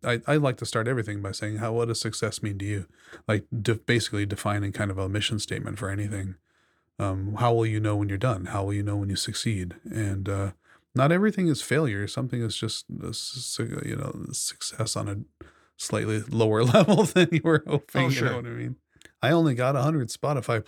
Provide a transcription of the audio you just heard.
I, I like to start everything by saying how what does success mean to you like de- basically defining kind of a mission statement for anything um how will you know when you're done how will you know when you succeed and uh not everything is failure. Something is just a, you know success on a slightly lower level than you were hoping, you know right. what I mean? I only got 100 Spotify